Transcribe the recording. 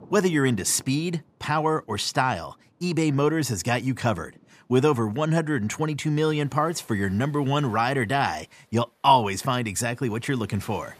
Whether you're into speed, power, or style, eBay Motors has got you covered. With over 122 million parts for your number one ride or die, you'll always find exactly what you're looking for.